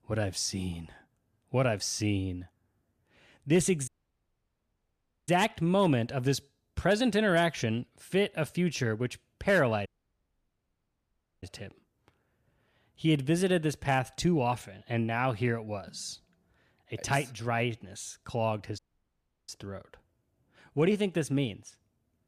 what i've seen, what i've seen this exact moment of this present interaction fit a future which paralyzed him. He had visited this path too often, and now here it was. a tight, dryness clogged his throat. What do you think this means,